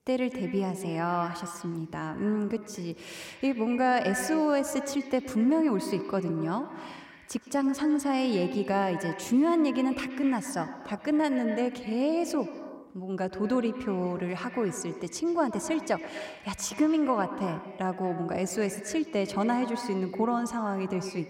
대비하세요. 하셨습니다. 음, 그렇지. 이 뭔가 SOS 칠때 분명히 올수 있거든요. 직장 상사의 얘기가 이제 중요한 얘기는 다 끝났어. 다 끝났는데 계속 뭔가 도돌이 표를 하고 있을 때 친구한테 슬쩍, 야, 지금인 것 같아. 라고 뭔가 SOS 칠때 전화해 줄수 있는 그런 상황이 될수